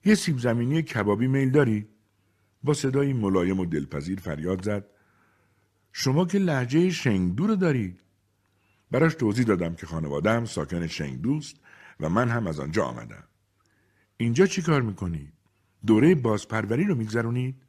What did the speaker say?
یه سیب زمینی کبابی میل داری با صدای ملایم و دلپذیر فریاد زد شما که لحجه شنگدو رو داری براش توضیح دادم که خانوادهام ساکن شنگدوست و من هم از آنجا آمدم اینجا چی کار میکنی دوره بازپروری رو میگذرونید